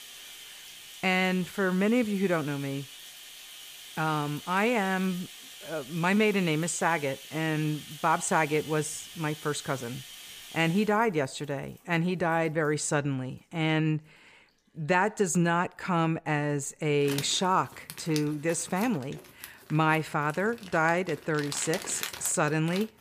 And for many of you who don't know me, um, I am. Uh, my maiden name is Saget, and Bob Saget was my first cousin, and he died yesterday, and he died very suddenly, and that does not come as a shock to this family. My father died at thirty-six suddenly